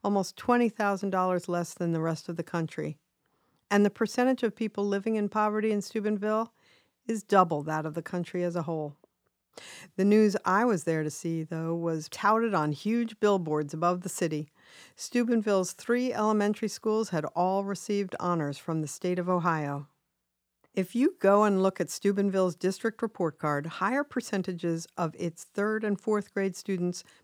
almost $20,000 less than the rest of the country. And the percentage of people living in poverty in Steubenville is double that of the country as a whole. The news I was there to see, though, was touted on huge billboards above the city Steubenville's three elementary schools had all received honors from the state of Ohio. If you go and look at Steubenville's district report card, higher percentages of its third and fourth grade students